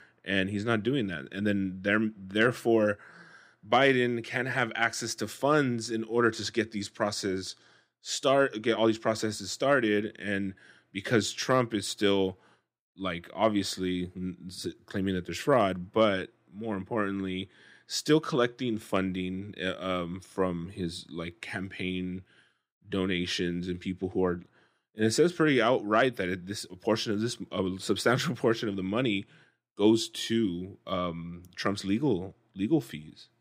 and he's not doing that, and then there, therefore, Biden can't have access to funds in order to get these processes start, get all these processes started, and because Trump is still like obviously n- z- claiming that there's fraud, but more importantly still collecting funding um, from his like campaign donations and people who are and it says pretty outright that this a portion of this a substantial portion of the money goes to um, trump's legal legal fees